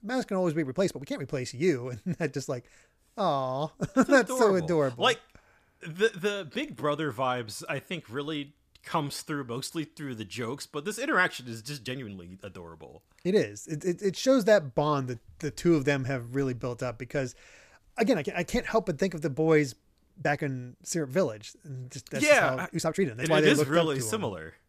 Mask can always be replaced, but we can't replace you. And that just like oh that's so adorable like the the big brother vibes i think really comes through mostly through the jokes but this interaction is just genuinely adorable it is it it, it shows that bond that the two of them have really built up because again i can't, I can't help but think of the boys back in syrup village that's just yeah you stop treating them that's it, why it they is really up to similar